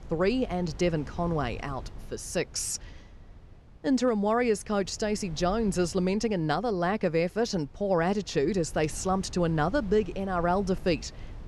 three and Devon Conway out for six. Interim Warriors coach Stacey Jones is lamenting another lack of effort and poor attitude as they slumped to another big NRL defeat